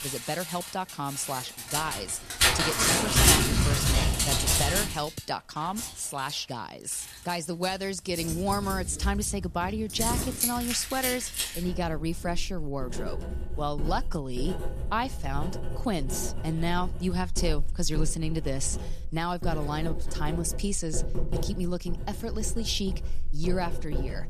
visit betterhelp.com guys to get 10% off your first month that's betterhelp.com slash guys guys the weather's getting warmer it's time to say goodbye to your jackets and all your sweaters and you gotta refresh your wardrobe well luckily I found Quince, and now you have too because you're listening to this. Now I've got a line of timeless pieces that keep me looking effortlessly chic year after year.